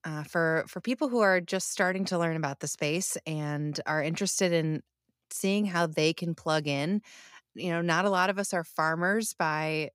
uh, for for people who are just starting to learn about the space and are interested in seeing how they can plug in? You know, not a lot of us are farmers by